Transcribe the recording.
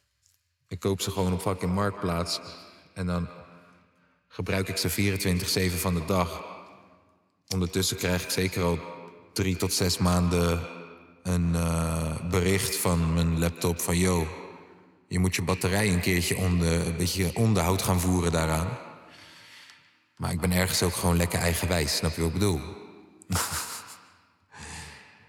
ik koop ze gewoon op vak in marktplaats en dan gebruik ik ze 24/7 van de dag. Ondertussen krijg ik zeker al drie tot zes maanden een uh, bericht van mijn laptop van: yo, je moet je batterij een keertje een beetje onderhoud gaan voeren daaraan. Maar ik ben ergens ook gewoon lekker eigenwijs, snap je wat ik bedoel?